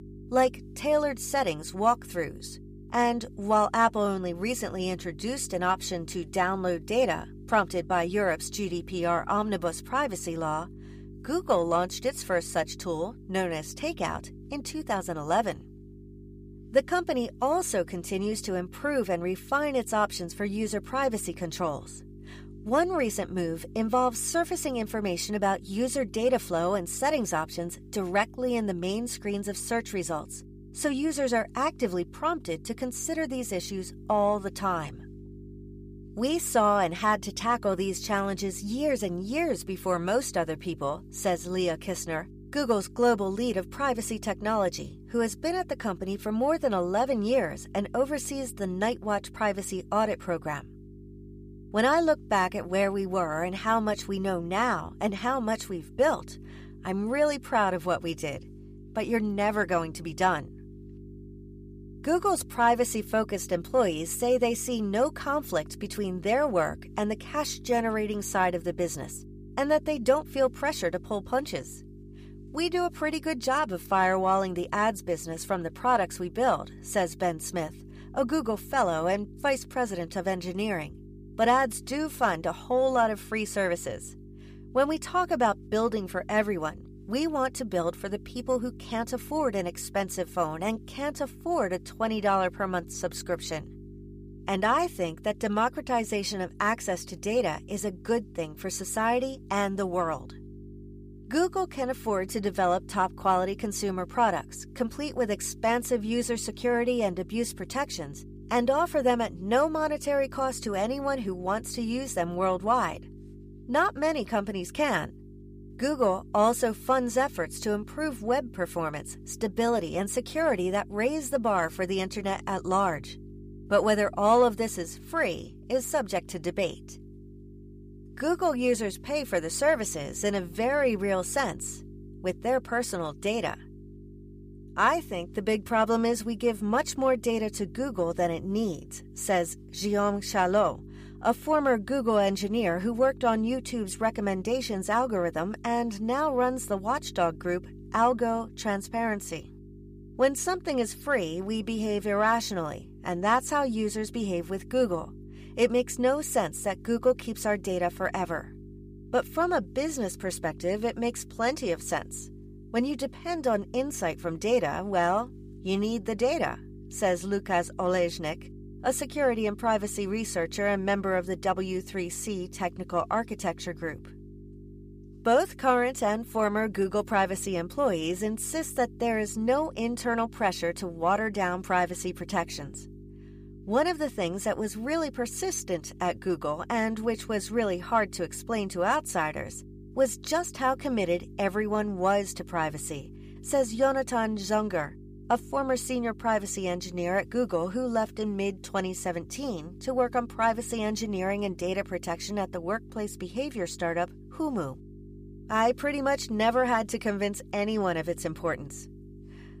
like tailored settings walkthroughs. And while Apple only recently introduced an option to download data, prompted by Europe's GDPR omnibus privacy law, Google launched its first such tool, known as Takeout, in 2011. The company also continues to improve and refine its options for user privacy controls. One recent move involves surfacing information about user data flow and settings options directly in the main screens of search results, so users are actively prompted to consider these issues all the time. We saw and had to tackle these challenges years and years before most other people, says Leah Kissner, Google's global lead of privacy technology, who has been at the company for more than 11 years and oversees the Nightwatch privacy audit program. When I look back at where we were and how much we know now and how much we've built, I'm really proud of what we did, but you're never going to be done. Google's privacy focused employees say they see no conflict between their work and the cash generating side of the business, and that they don't feel pressure to pull punches. We do a pretty good job of firewalling the ads business from the products we build, says Ben Smith, a Google fellow and vice president of engineering. But ads do fund a whole lot of free services. When we talk about building for everyone, we want to build for the people who can't afford an expensive phone and can't afford a $20 per month subscription. And I think that democratization of access to data is a good thing for society and the world. Google can afford to develop top quality consumer products, complete with expansive user security and abuse protections, and offer them at no monetary cost to anyone who wants to use them worldwide. Not many companies can. Google also funds efforts to improve web performance, stability, and security that raise the bar for the internet at large. But whether all of this is free is subject to debate. Google users pay for the services in a very real sense with their personal data. I think the big problem is we give much more data to Google than it needs, says Jean Chalot. A former Google engineer who worked on YouTube's recommendations algorithm and now runs the watchdog group Algo Transparency. When something is free, we behave irrationally, and that's how users behave with Google. It makes no sense that Google keeps our data forever. But from a business perspective, it makes plenty of sense. When you depend on insight from data, well, you need the data, says Lukas Olejnik a security and privacy researcher and member of the W3C Technical Architecture Group Both current and former Google privacy employees insist that there is no internal pressure to water down privacy protections One of the things that was really persistent at Google and which was really hard to explain to outsiders was just how committed everyone was to privacy says Yonatan Zunger a former senior privacy engineer at google who left in mid-2017 to work on privacy engineering and data protection at the workplace behavior startup humu i pretty much never had to convince anyone of its importance